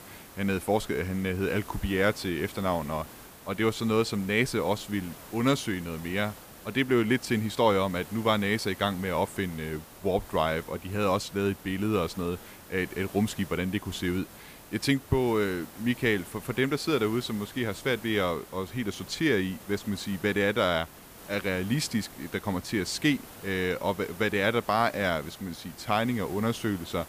Han havde forsket, han hed Alcubierre til efternavn, og, og det var sådan noget, som Nase også ville undersøge noget mere og det blev lidt til en historie om, at nu var NASA i gang med at opfinde uh, warp drive, og de havde også lavet et billede og sådan noget af et, et rumskib, hvordan det kunne se ud. Jeg tænkte på, uh, Michael, for, for dem der sidder derude, som måske har svært ved at, at sortere i, hvad, skal man sige, hvad det er, der er, er realistisk, der kommer til at ske, uh, og hvad, hvad det er, der bare er hvad skal man sige, tegninger og undersøgelser,